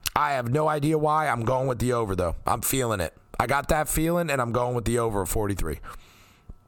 I have no idea why. I'm going with the over, though. I'm feeling it. I got that feeling, and I'm going with the over of 43.